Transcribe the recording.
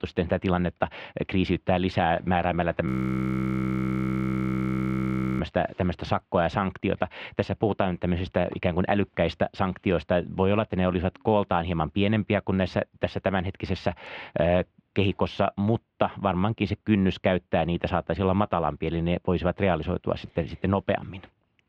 sitten sitä tilannetta kriisiyttää lisää määräämällä tämmöistä, tämmöistä sakkoa ja sanktiota. Tässä puhutaan tämmöisistä ikään kuin älykkäistä sanktioista. Voi olla, että ne olisivat kooltaan hieman pienempiä kuin näissä tässä tämänhetkisessä äh, kehikossa, mutta varmaankin se kynnys käyttää niitä saattaisi olla matalampi, eli ne voisivat realisoitua sitten, sitten nopeammin.